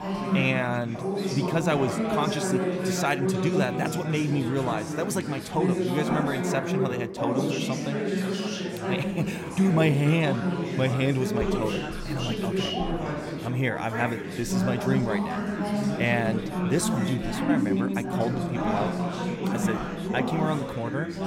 and because I was consciously deciding to do that, that's what made me realize that was like my totem. You guys remember Inception, how they had totems or something? My, dude, my hand, my hand was my totem, and I'm like, okay, I'm here. I'm having this is my dream right now, and this one, dude, this one I remember. I called the people out. I said. I came around the corner